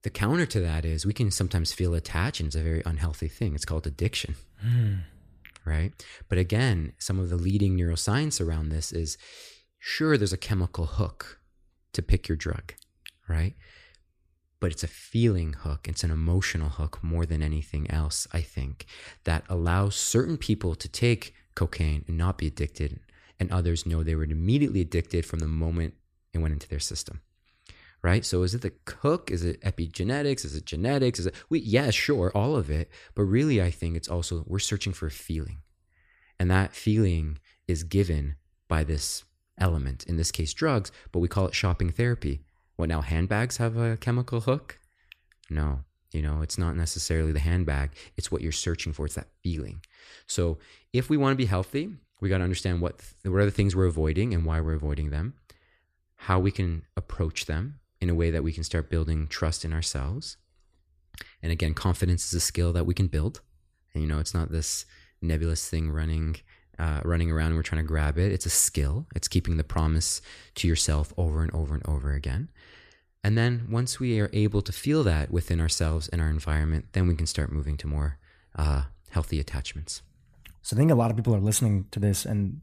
The counter to that is we can sometimes feel attached and it's a very unhealthy thing. It's called addiction. Mm-hmm. Right. But again, some of the leading neuroscience around this is sure, there's a chemical hook to pick your drug. Right. But it's a feeling hook. It's an emotional hook more than anything else, I think, that allows certain people to take cocaine and not be addicted. And others know they were immediately addicted from the moment it went into their system. Right. So is it the cook? Is it epigenetics? Is it genetics? Is it? Yes, yeah, sure, all of it. But really, I think it's also we're searching for a feeling. And that feeling is given by this element, in this case, drugs, but we call it shopping therapy. What now? Handbags have a chemical hook? No, you know, it's not necessarily the handbag. It's what you're searching for, it's that feeling. So if we want to be healthy, we got to understand what, th- what are the things we're avoiding and why we're avoiding them, how we can approach them in a way that we can start building trust in ourselves and again confidence is a skill that we can build and you know it's not this nebulous thing running uh, running around and we're trying to grab it it's a skill it's keeping the promise to yourself over and over and over again and then once we are able to feel that within ourselves and our environment then we can start moving to more uh, healthy attachments so i think a lot of people are listening to this and